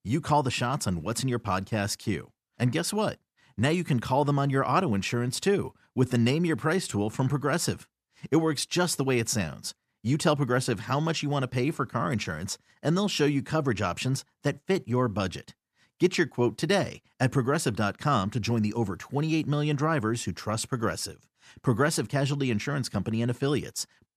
you call the shots on what's in your podcast queue. And guess what? Now you can call them on your auto insurance too with the Name Your Price tool from Progressive. It works just the way it sounds. You tell Progressive how much you want to pay for car insurance, and they'll show you coverage options that fit your budget. Get your quote today at progressive.com to join the over 28 million drivers who trust Progressive. Progressive Casualty Insurance Company and Affiliates.